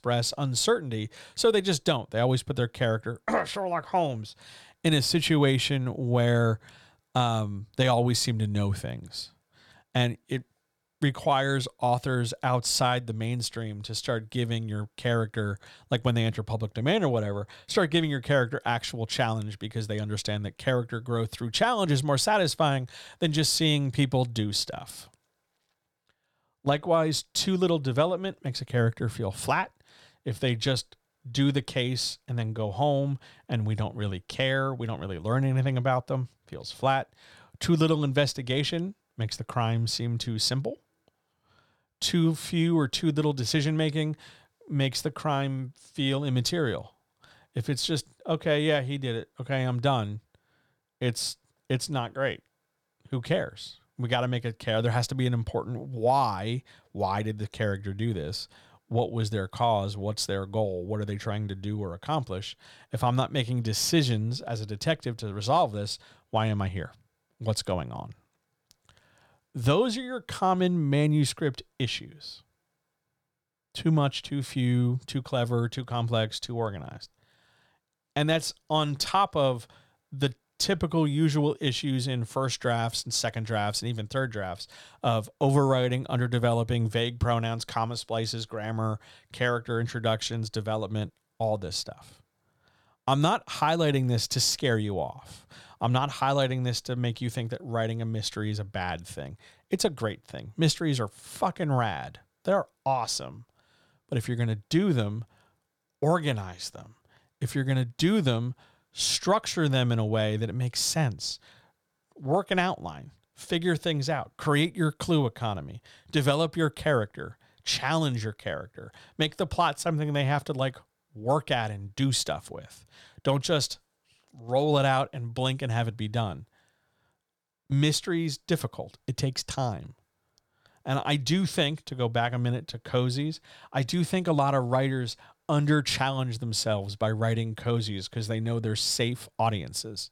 uncertainty. So they just don't. They always put their character, Sherlock Holmes, in a situation where um, they always seem to know things. And it, requires authors outside the mainstream to start giving your character like when they enter public domain or whatever start giving your character actual challenge because they understand that character growth through challenge is more satisfying than just seeing people do stuff likewise too little development makes a character feel flat if they just do the case and then go home and we don't really care we don't really learn anything about them feels flat too little investigation makes the crime seem too simple too few or too little decision making makes the crime feel immaterial. If it's just okay, yeah, he did it. Okay, I'm done. It's it's not great. Who cares? We got to make it care. There has to be an important why. Why did the character do this? What was their cause? What's their goal? What are they trying to do or accomplish? If I'm not making decisions as a detective to resolve this, why am I here? What's going on? Those are your common manuscript issues. Too much, too few, too clever, too complex, too organized. And that's on top of the typical usual issues in first drafts and second drafts and even third drafts of overwriting, underdeveloping, vague pronouns, comma splices, grammar, character introductions, development, all this stuff. I'm not highlighting this to scare you off. I'm not highlighting this to make you think that writing a mystery is a bad thing. It's a great thing. Mysteries are fucking rad. They're awesome. But if you're gonna do them, organize them. If you're gonna do them, structure them in a way that it makes sense. Work an outline. Figure things out. Create your clue economy. Develop your character. Challenge your character. Make the plot something they have to like. Work at and do stuff with. Don't just roll it out and blink and have it be done. Mystery's difficult. It takes time. And I do think, to go back a minute to cozies, I do think a lot of writers under challenge themselves by writing cozies because they know they're safe audiences.